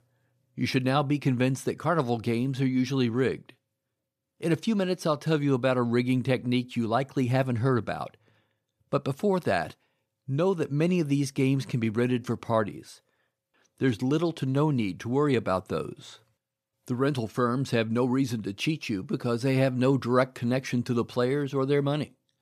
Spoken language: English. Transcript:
you should now be convinced that carnival games are usually rigged. In a few minutes, I'll tell you about a rigging technique you likely haven't heard about. But before that, know that many of these games can be rented for parties. There's little to no need to worry about those. The rental firms have no reason to cheat you because they have no direct connection to the players or their money.